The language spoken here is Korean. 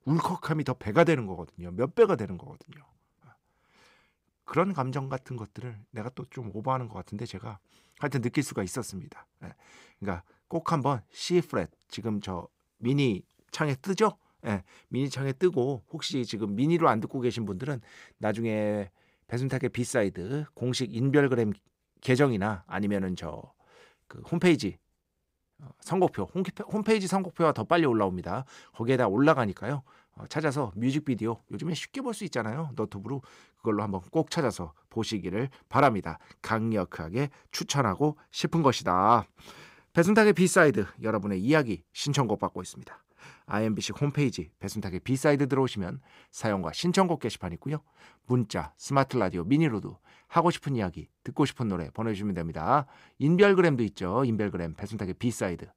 울컥함이 더 배가 되는 거거든요. 몇 배가 되는 거거든요. 그런 감정 같은 것들을 내가 또좀 오버하는 것 같은데 제가 하여튼 느낄 수가 있었습니다. 네. 그러니까 꼭 한번 C# 지금 저 미니 창에 뜨죠. 네. 미니 창에 뜨고 혹시 지금 미니로 안 듣고 계신 분들은 나중에 배순탁의 비사이드 공식 인별그램 계정이나 아니면은 저그 홈페이지 성곡표, 홈페이지 성곡표가 더 빨리 올라옵니다. 거기에다 올라가니까요. 찾아서 뮤직비디오, 요즘에 쉽게 볼수 있잖아요. 노트북으로. 그걸로 한번 꼭 찾아서 보시기를 바랍니다. 강력하게 추천하고 싶은 것이다. 배승탁의비사이드 여러분의 이야기 신청곡 받고 있습니다. IMBC 홈페이지, 배순탁의 비사이드 들어오시면 사연과 신청곡 게시판 있고요 문자, 스마트 라디오, 미니로드, 하고 싶은 이야기, 듣고 싶은 노래 보내주시면 됩니다. 인별그램도 있죠. 인별그램, 배순탁의 비사이드